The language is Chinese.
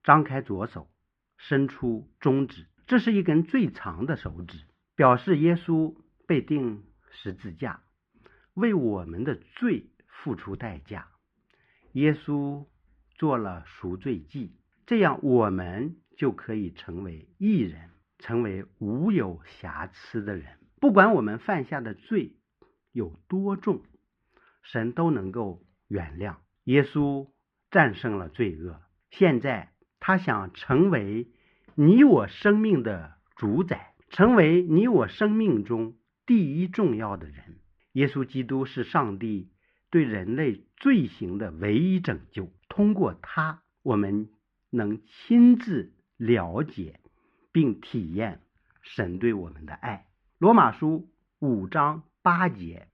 张开左手，伸出中指，这是一根最长的手指，表示耶稣被钉十字架，为我们的罪付出代价。耶稣。做了赎罪记，这样我们就可以成为一人，成为无有瑕疵的人。不管我们犯下的罪有多重，神都能够原谅。耶稣战胜了罪恶，现在他想成为你我生命的主宰，成为你我生命中第一重要的人。耶稣基督是上帝对人类罪行的唯一拯救。通过他，我们能亲自了解并体验神对我们的爱。罗马书五章八节